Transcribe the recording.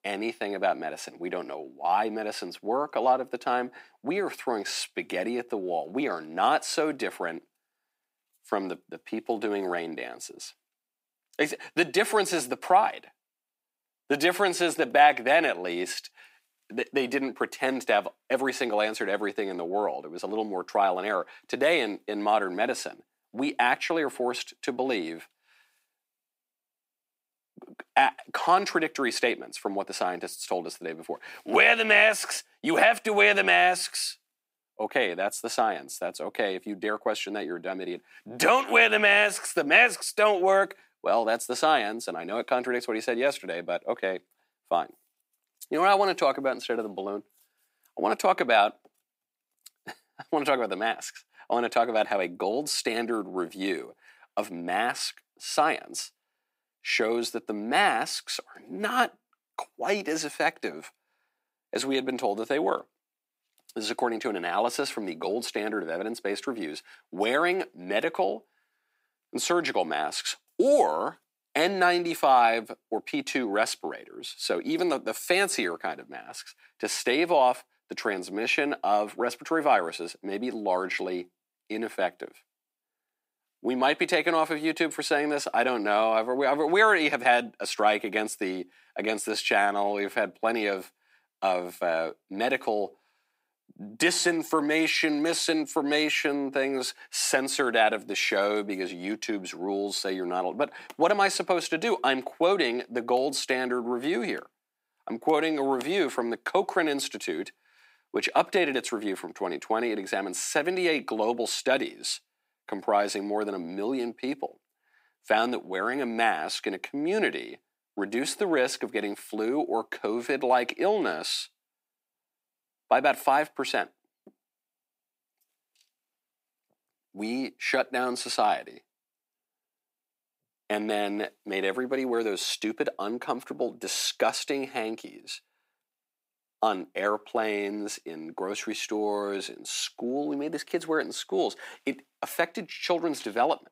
anything about medicine. We don't know why medicines work a lot of the time. We are throwing spaghetti at the wall. We are not so different from the, the people doing rain dances. The difference is the pride. The difference is that back then, at least, they didn't pretend to have every single answer to everything in the world. It was a little more trial and error. Today in, in modern medicine, we actually are forced to believe contradictory statements from what the scientists told us the day before. Wear the masks. You have to wear the masks. Okay, that's the science. That's okay. If you dare question that, you're a dumb idiot. Don't wear the masks. The masks don't work. Well, that's the science. And I know it contradicts what he said yesterday, but okay, fine. You know what I want to talk about instead of the balloon? I want, to talk about, I want to talk about the masks. I want to talk about how a gold standard review of mask science shows that the masks are not quite as effective as we had been told that they were. This is according to an analysis from the gold standard of evidence based reviews wearing medical and surgical masks or N95 or P2 respirators, so even the, the fancier kind of masks, to stave off the transmission of respiratory viruses may be largely ineffective. We might be taken off of YouTube for saying this. I don't know. I've, I've, we already have had a strike against, the, against this channel. We've had plenty of, of uh, medical disinformation misinformation things censored out of the show because youtube's rules say you're not allowed but what am i supposed to do i'm quoting the gold standard review here i'm quoting a review from the cochrane institute which updated its review from 2020 it examined 78 global studies comprising more than a million people found that wearing a mask in a community reduced the risk of getting flu or covid-like illness by about 5%, we shut down society and then made everybody wear those stupid, uncomfortable, disgusting hankies on airplanes, in grocery stores, in school. We made these kids wear it in schools. It affected children's